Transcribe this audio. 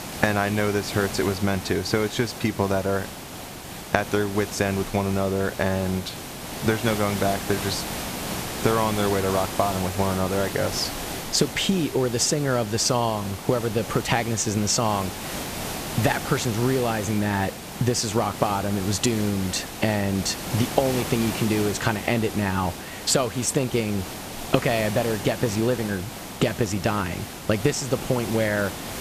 and i know this hurts it was meant to so it's just people that are at their wits end with one another and there's no going back they're just they're on their way to rock bottom with one another i guess so pete or the singer of the song whoever the protagonist is in the song that person's realizing that this is rock bottom. It was doomed. And the only thing you can do is kind of end it now. So he's thinking, okay, I better get busy living or get busy dying. Like this is the point where